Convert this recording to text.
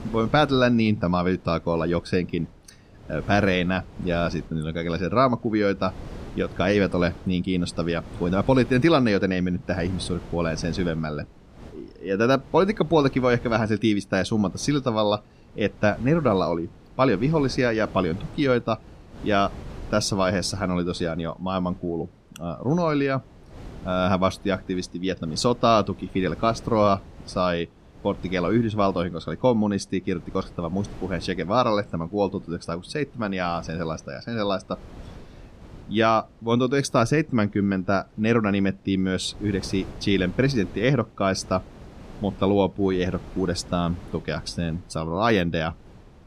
voimme päätellä, niin tämä viittaa olla jokseenkin päreinä. Ja sitten niillä on kaikenlaisia draamakuvioita, jotka eivät ole niin kiinnostavia kuin tämä poliittinen tilanne, joten ei mennyt tähän puoleen sen syvemmälle. Ja tätä puoltakin voi ehkä vähän tiivistää ja summata sillä tavalla, että Nerudalla oli paljon vihollisia ja paljon tukijoita, ja tässä vaiheessa hän oli tosiaan jo maailmankuulu runoilija. Hän vastusti aktiivisesti Vietnamin sotaa, tuki Fidel Castroa, sai porttikello Yhdysvaltoihin, koska oli kommunisti, kirjoitti koskettavan muistopuheen Sheke Vaaralle, tämän kuoltu 1907 ja sen sellaista ja sen sellaista. Ja vuonna 1970 Neruna nimettiin myös yhdeksi Chilen presidenttiehdokkaista, mutta luopui ehdokkuudestaan tukeakseen Salvador Allendea,